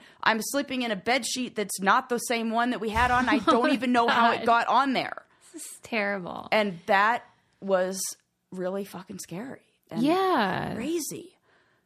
i'm sleeping in a bed sheet that's not the same one that we had on i don't oh even God. know how it got on there this is terrible and that was really fucking scary and yeah crazy